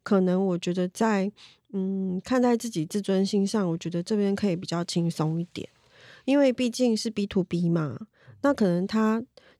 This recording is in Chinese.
可能我觉得在嗯，看在自己自尊心上，我觉得这边可以比较轻松一点，因为毕竟是 B to B 嘛。那可能他